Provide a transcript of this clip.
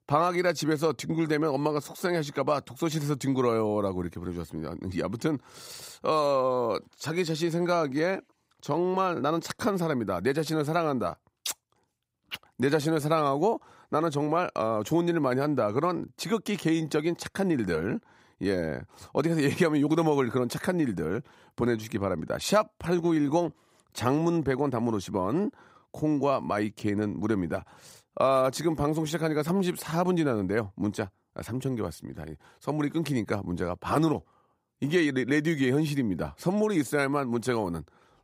방학이라 집에서 뒹굴대면 엄마가 속상해하실까 봐 독서실에서 뒹굴어요라고 이렇게 보내주셨습니다. 아무튼 어, 자기 자신이 생각하기에 정말 나는 착한 사람이다. 내 자신을 사랑한다. 내 자신을 사랑하고 나는 정말 좋은 일을 많이 한다. 그런 지극히 개인적인 착한 일들. 예 어디 가서 얘기하면 욕도 먹을 그런 착한 일들 보내주시기 바랍니다. 샵8910 장문 100원 단문 50원. 콩과 마이케는 무료입니다. 아, 지금 방송 시작하니까 34분 지났는데요. 문자 아, 3천 개 왔습니다. 선물이 끊기니까 문자가 반으로. 이게 레디유기의 현실입니다. 선물이 있어야만 문자가 오는.